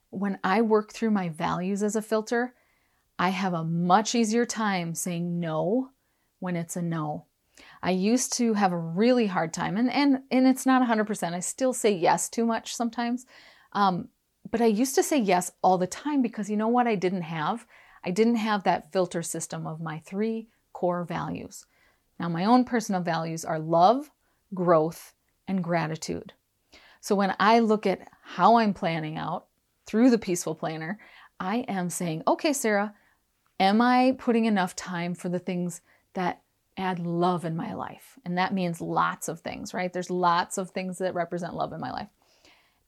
when I work through my values as a filter. I have a much easier time saying no when it's a no. I used to have a really hard time, and, and, and it's not 100%. I still say yes too much sometimes. Um, but I used to say yes all the time because you know what I didn't have? I didn't have that filter system of my three core values. Now, my own personal values are love, growth, and gratitude. So when I look at how I'm planning out through the peaceful planner, I am saying, okay, Sarah, Am I putting enough time for the things that add love in my life? And that means lots of things, right? There's lots of things that represent love in my life.